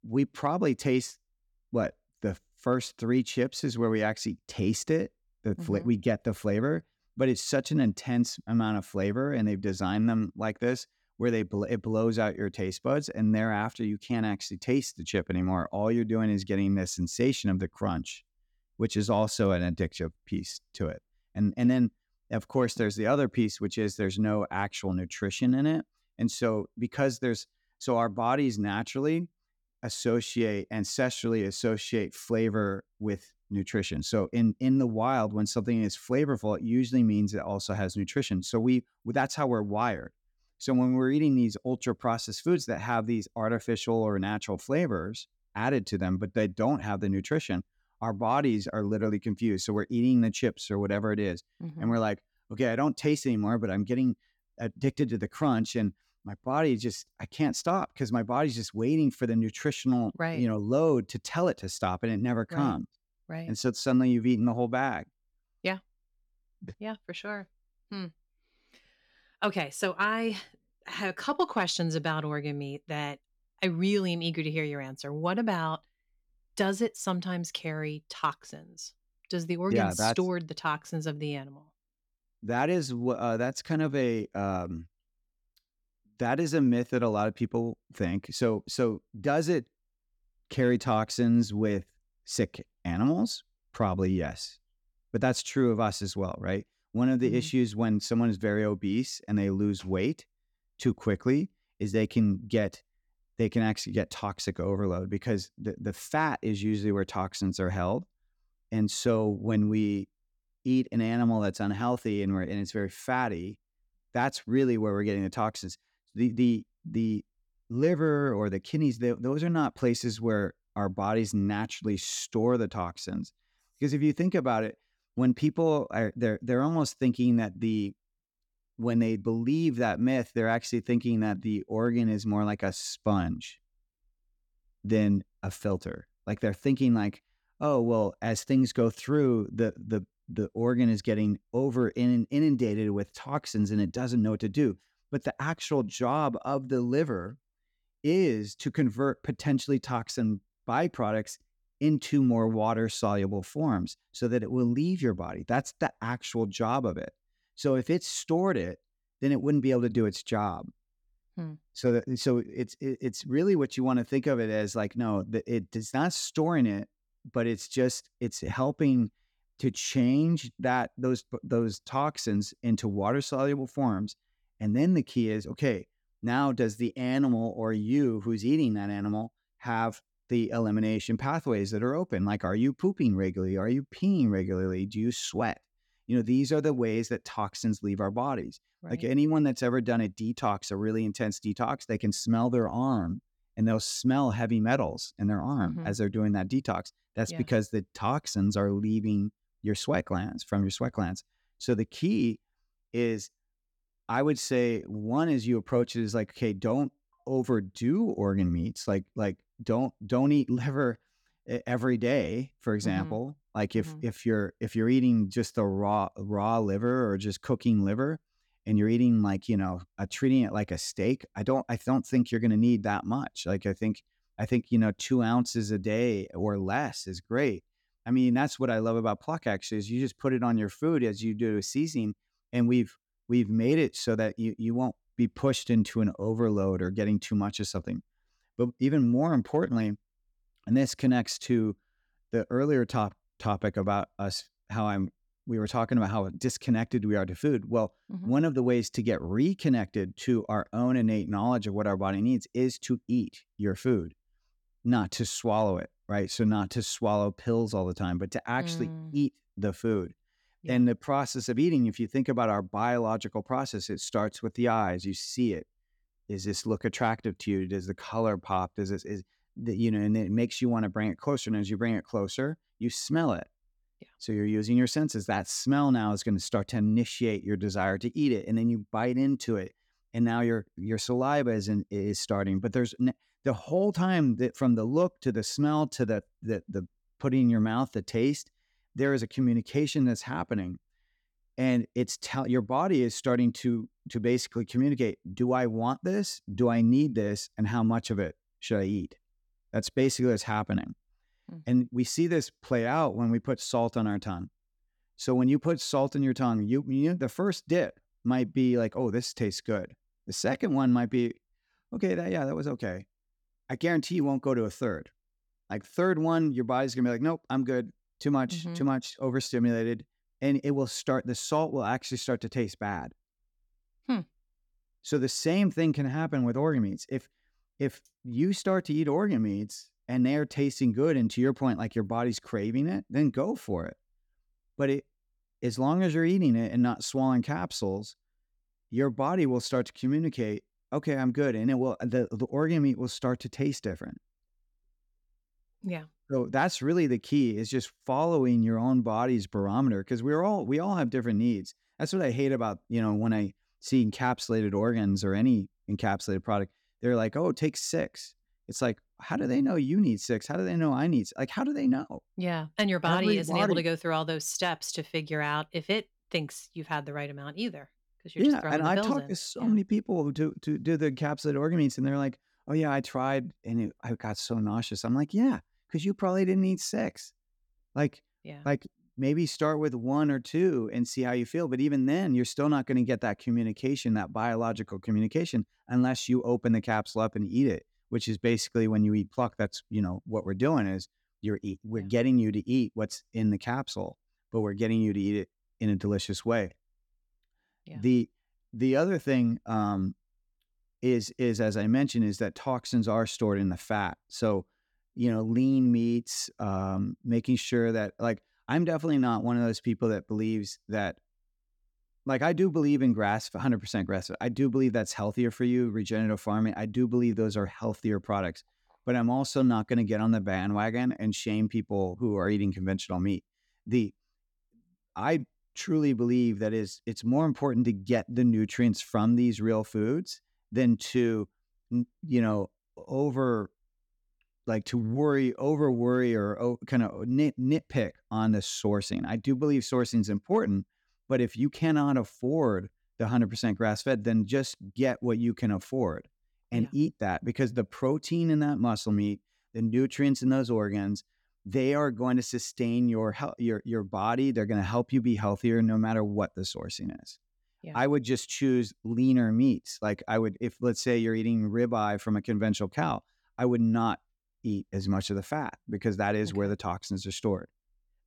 we probably taste what the first three chips is where we actually taste it the fl- mm-hmm. we get the flavor but it's such an intense amount of flavor and they've designed them like this where they bl- it blows out your taste buds and thereafter you can't actually taste the chip anymore all you're doing is getting this sensation of the crunch which is also an addictive piece to it and and then of course there's the other piece which is there's no actual nutrition in it and so because there's so our bodies naturally associate ancestrally associate flavor with Nutrition. So in in the wild, when something is flavorful, it usually means it also has nutrition. So we that's how we're wired. So when we're eating these ultra processed foods that have these artificial or natural flavors added to them, but they don't have the nutrition, our bodies are literally confused. So we're eating the chips or whatever it is. Mm-hmm. And we're like, okay, I don't taste anymore, but I'm getting addicted to the crunch. And my body just I can't stop because my body's just waiting for the nutritional, right. you know, load to tell it to stop and it never right. comes right and so suddenly you've eaten the whole bag yeah yeah for sure hmm. okay so i have a couple questions about organ meat that i really am eager to hear your answer what about does it sometimes carry toxins does the organ yeah, store the toxins of the animal that is uh, that's kind of a um, that is a myth that a lot of people think so so does it carry toxins with sick animals probably yes but that's true of us as well right one of the mm-hmm. issues when someone is very obese and they lose weight too quickly is they can get they can actually get toxic overload because the the fat is usually where toxins are held and so when we eat an animal that's unhealthy and we're, and it's very fatty that's really where we're getting the toxins so the, the the liver or the kidneys they, those are not places where our bodies naturally store the toxins. Because if you think about it, when people are they're, they're almost thinking that the when they believe that myth, they're actually thinking that the organ is more like a sponge than a filter. Like they're thinking, like, oh, well, as things go through, the the the organ is getting over inundated with toxins and it doesn't know what to do. But the actual job of the liver is to convert potentially toxin byproducts into more water soluble forms so that it will leave your body that's the actual job of it so if it stored it then it wouldn't be able to do its job hmm. so that, so it's it's really what you want to think of it as like no the, it is not storing it but it's just it's helping to change that those those toxins into water soluble forms and then the key is okay now does the animal or you who's eating that animal have? The elimination pathways that are open, like are you pooping regularly? Are you peeing regularly? Do you sweat? You know, these are the ways that toxins leave our bodies. Right. Like anyone that's ever done a detox, a really intense detox, they can smell their arm and they'll smell heavy metals in their arm mm-hmm. as they're doing that detox. That's yeah. because the toxins are leaving your sweat glands from your sweat glands. So the key is, I would say, one is you approach it is like, okay, don't overdo organ meats, like like. Don't, don't eat liver every day, for example. Mm-hmm. like if, mm-hmm. if you' if you're eating just the raw raw liver or just cooking liver and you're eating like you know a, treating it like a steak, I don't, I don't think you're gonna need that much. Like I think I think you know two ounces a day or less is great. I mean, that's what I love about pluck actually is you just put it on your food as you do a seasoning and we've, we've made it so that you, you won't be pushed into an overload or getting too much of something but even more importantly and this connects to the earlier top topic about us how I'm we were talking about how disconnected we are to food well mm-hmm. one of the ways to get reconnected to our own innate knowledge of what our body needs is to eat your food not to swallow it right so not to swallow pills all the time but to actually mm. eat the food yeah. and the process of eating if you think about our biological process it starts with the eyes you see it does this look attractive to you? Does the color pop? does this is the, you know and it makes you want to bring it closer? and as you bring it closer, you smell it. Yeah. so you're using your senses that smell now is going to start to initiate your desire to eat it and then you bite into it and now your your saliva is in, is starting but there's the whole time that from the look to the smell to the the, the putting in your mouth the taste, there is a communication that's happening. And it's te- your body is starting to to basically communicate. Do I want this? Do I need this? And how much of it should I eat? That's basically what's happening. Mm-hmm. And we see this play out when we put salt on our tongue. So when you put salt in your tongue, you, you the first dip might be like, oh, this tastes good. The second one might be, okay, that yeah, that was okay. I guarantee you won't go to a third. Like third one, your body's gonna be like, nope, I'm good. Too much, mm-hmm. too much, overstimulated. And it will start. The salt will actually start to taste bad. Hmm. So the same thing can happen with organ meats. If if you start to eat organ meats and they are tasting good, and to your point, like your body's craving it, then go for it. But it, as long as you're eating it and not swallowing capsules, your body will start to communicate. Okay, I'm good, and it will the the organ meat will start to taste different. Yeah. So that's really the key is just following your own body's barometer because we're all we all have different needs. That's what I hate about, you know, when I see encapsulated organs or any encapsulated product, they're like, "Oh, take 6." It's like, how do they know you need 6? How do they know I need? Six? Like how do they know? Yeah. And your body isn't body... able to go through all those steps to figure out if it thinks you've had the right amount either because you're just yeah, throwing And, the and pills I talk in. to so yeah. many people who do to, do the encapsulated organ meats and they're like, "Oh yeah, I tried and it, i got so nauseous." I'm like, "Yeah, Cause you probably didn't eat six, like, yeah. like, maybe start with one or two and see how you feel. But even then, you're still not going to get that communication, that biological communication, unless you open the capsule up and eat it. Which is basically when you eat pluck. That's you know what we're doing is you're eat, We're yeah. getting you to eat what's in the capsule, but we're getting you to eat it in a delicious way. Yeah. The the other thing um, is is as I mentioned is that toxins are stored in the fat, so. You know, lean meats, um, making sure that, like I'm definitely not one of those people that believes that like I do believe in grass one hundred percent grass. I do believe that's healthier for you, regenerative farming. I do believe those are healthier products, but I'm also not going to get on the bandwagon and shame people who are eating conventional meat. the I truly believe that is it's more important to get the nutrients from these real foods than to you know, over. Like to worry, over worry, or oh, kind of nit, nitpick on the sourcing. I do believe sourcing is important, but if you cannot afford the 100% grass fed, then just get what you can afford and yeah. eat that because the protein in that muscle meat, the nutrients in those organs, they are going to sustain your, your, your body. They're going to help you be healthier no matter what the sourcing is. Yeah. I would just choose leaner meats. Like I would, if let's say you're eating ribeye from a conventional cow, I would not. Eat as much of the fat because that is okay. where the toxins are stored.